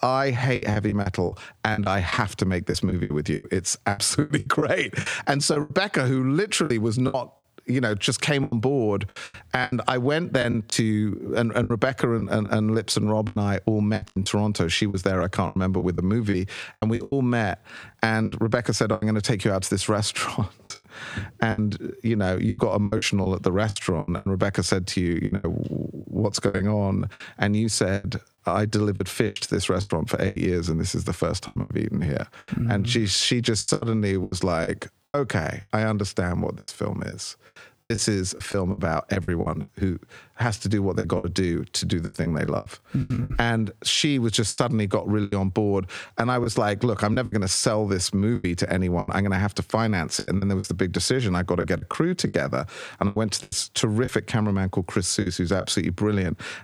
I hate heavy metal and I have to make this movie with you. It's absolutely great. And so Rebecca, who literally was not, you know, just came on board. And I went then to, and, and Rebecca and, and, and Lips and Rob and I all met in Toronto. She was there, I can't remember, with a movie. And we all met. And Rebecca said, oh, I'm going to take you out to this restaurant. And, you know, you got emotional at the restaurant. And Rebecca said to you, you know, what's going on? And you said, I delivered fish to this restaurant for eight years. And this is the first time I've eaten here. Mm. And she, she just suddenly was like, OK, I understand what this film is. This is a film about everyone who has to do what they gotta to do to do the thing they love. Mm-hmm. And she was just suddenly got really on board. And I was like, look, I'm never gonna sell this movie to anyone. I'm gonna have to finance it. And then there was the big decision. I gotta get a crew together. And I went to this terrific cameraman called Chris Seuss, who's absolutely brilliant.